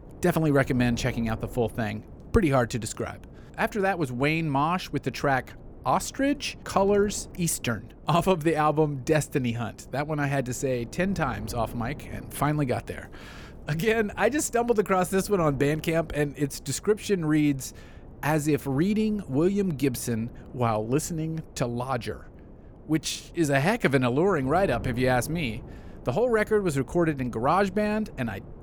Definitely recommend checking out the full thing. Pretty hard to describe. After that was Wayne Mosh with the track. Ostrich Colors Eastern off of the album Destiny Hunt. That one I had to say 10 times off mic and finally got there. Again, I just stumbled across this one on Bandcamp and its description reads as if reading William Gibson while listening to Lodger, which is a heck of an alluring write up if you ask me. The whole record was recorded in GarageBand and I